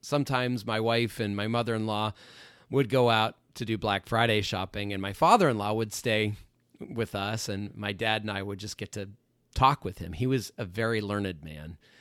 sometimes my wife and my mother-in-law would go out to do Black Friday shopping, and my father in- law would stay with us, and my dad and I would just get to talk with him. He was a very learned man,